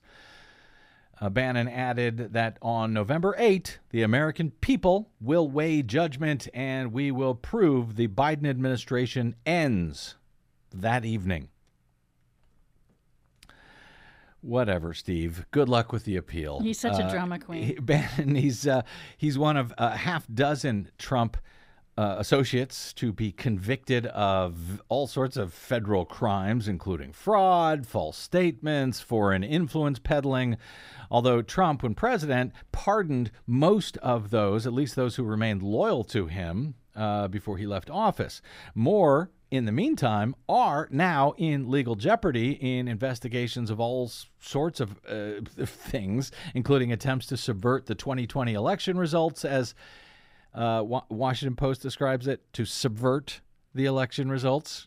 Uh, Bannon added that on November 8th, the American people will weigh judgment and we will prove the Biden administration ends that evening. Whatever, Steve. Good luck with the appeal. He's such a uh, drama queen. He, ben, he's uh, he's one of a half dozen Trump uh, associates to be convicted of all sorts of federal crimes, including fraud, false statements, foreign influence peddling. Although Trump, when president, pardoned most of those, at least those who remained loyal to him uh, before he left office. More. In the meantime, are now in legal jeopardy in investigations of all sorts of uh, things, including attempts to subvert the 2020 election results, as uh, Washington Post describes it, to subvert the election results